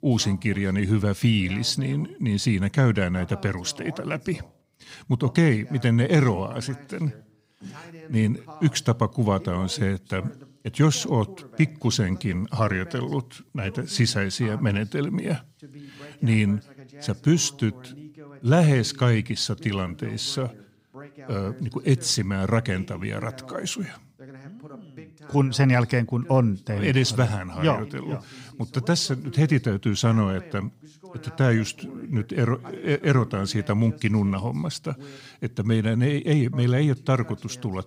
uusin kirja, niin hyvä fiilis, niin, niin siinä käydään näitä perusteita läpi. Mutta okei, miten ne eroaa sitten? niin yksi tapa kuvata on se, että, että jos olet pikkusenkin harjoitellut näitä sisäisiä menetelmiä, niin sä pystyt lähes kaikissa tilanteissa ö, niinku etsimään rakentavia ratkaisuja. Hmm. Kun sen jälkeen kun on tehty. edes vähän harjoitellut. Joo, joo. Mutta tässä nyt heti täytyy sanoa, että että tämä just nyt erotaan siitä Munkkinunna-hommasta, että ei, ei, meillä ei ole tarkoitus tulla